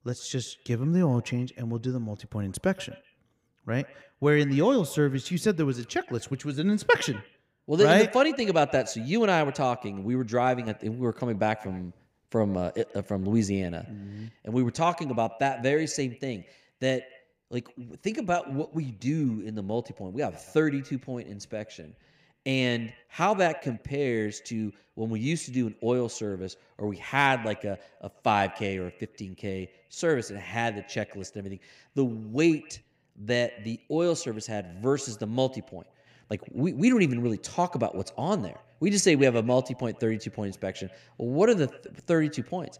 Let's just give them the oil change, and we'll do the multi-point inspection. Right. Where in the oil service you said there was a checklist, which was an inspection. Well, right? the, the funny thing about that. So you and I were talking. We were driving, at, and we were coming back from. From, uh, uh, from Louisiana. Mm-hmm. And we were talking about that very same thing that, like, think about what we do in the multi point. We have a 32 point inspection and how that compares to when we used to do an oil service or we had like a, a 5K or a 15K service and had the checklist and everything. The weight that the oil service had versus the multi point like we, we don't even really talk about what's on there we just say we have a multi-point 32-point inspection what are the th- 32 points